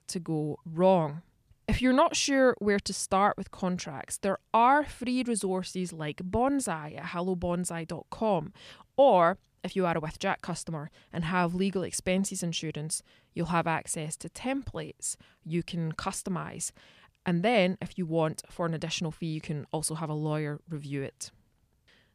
to go wrong if you're not sure where to start with contracts, there are free resources like Bonsai at hellobonsai.com or if you are a Withjack customer and have legal expenses insurance, you'll have access to templates you can customise and then if you want for an additional fee, you can also have a lawyer review it.